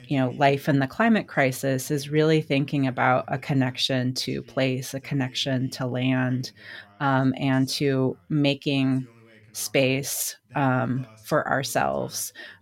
you know, life and the climate crisis is really thinking about a connection to place, a connection to land, um, and to making space um, for ourselves.